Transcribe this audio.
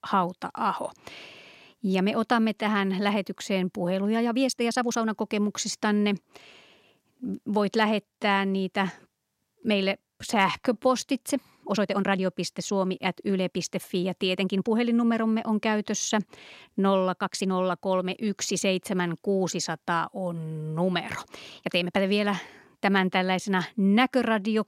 Hauta-Aho. Ja me otamme tähän lähetykseen puheluja ja viestejä savusaunakokemuksistanne. Voit lähettää niitä Meille sähköpostitse. Osoite on radio.suomi.yle.fi ja tietenkin puhelinnumeromme on käytössä. 020317600 on numero. Ja teemmepä vielä tämän tällaisena